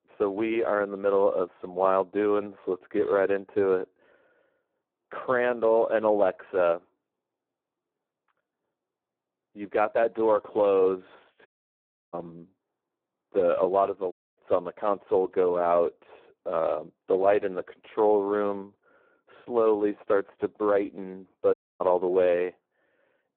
So, we are in the middle of some wild doings. Let's get right into it. Crandall and Alexa. You've got that door closed. Um, the a lot of the lights on the console go out. Um, the light in the control room slowly starts to brighten, but not all the way.